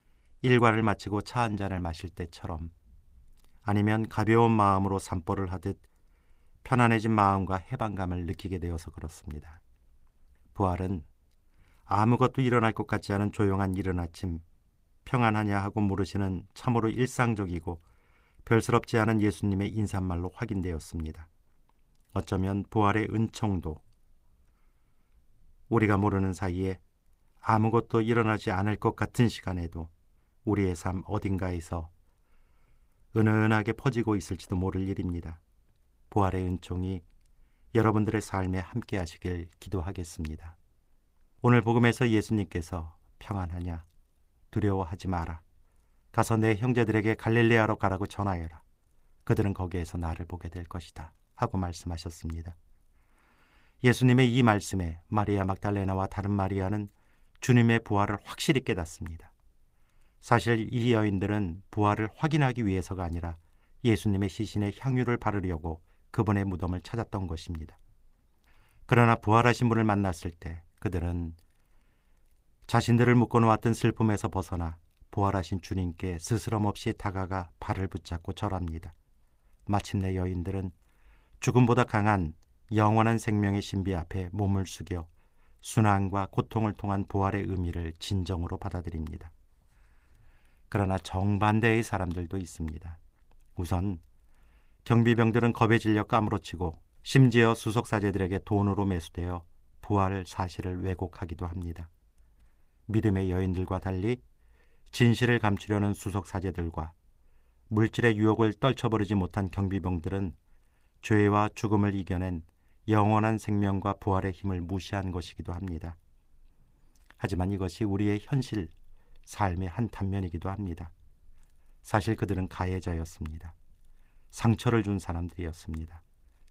일과를 마치고 차한 잔을 마실 때처럼, 아니면 가벼운 마음으로 산보를 하듯 편안해진 마음과 해방감을 느끼게 되어서 그렇습니다. 부활은 아무것도 일어날 것 같지 않은 조용한 일어나침, 평안하냐 하고 물으시는 참으로 일상적이고 별스럽지 않은 예수님의 인사말로 확인되었습니다. 어쩌면 부활의 은총도 우리가 모르는 사이에 아무것도 일어나지 않을 것 같은 시간에도 우리의 삶 어딘가에서 은은하게 퍼지고 있을지도 모를 일입니다. 부활의 은총이 여러분들의 삶에 함께하시길 기도하겠습니다. 오늘 복음에서 예수님께서 평안하냐, 두려워하지 마라. 가서 내 형제들에게 갈릴레아로 가라고 전하여라. 그들은 거기에서 나를 보게 될 것이다. 하고 말씀하셨습니다. 예수님의 이 말씀에 마리아 막달레나와 다른 마리아는 주님의 부활을 확실히 깨닫습니다. 사실 이 여인들은 부활을 확인하기 위해서가 아니라 예수님의 시신에 향유를 바르려고 그분의 무덤을 찾았던 것입니다. 그러나 부활하신 분을 만났을 때 그들은 자신들을 묶어놓았던 슬픔에서 벗어나 부활하신 주님께 스스럼 없이 다가가 발을 붙잡고 절합니다. 마침내 여인들은 죽음보다 강한 영원한 생명의 신비 앞에 몸을 숙여 순환과 고통을 통한 부활의 의미를 진정으로 받아들입니다. 그러나 정반대의 사람들도 있습니다. 우선 경비병들은 겁에 질려 까무러치고 심지어 수석 사제들에게 돈으로 매수되어 부활을 사실을 왜곡하기도 합니다. 믿음의 여인들과 달리 진실을 감추려는 수석사제들과 물질의 유혹을 떨쳐버리지 못한 경비병들은 죄와 죽음을 이겨낸 영원한 생명과 부활의 힘을 무시한 것이기도 합니다. 하지만 이것이 우리의 현실, 삶의 한 단면이기도 합니다. 사실 그들은 가해자였습니다. 상처를 준 사람들이었습니다.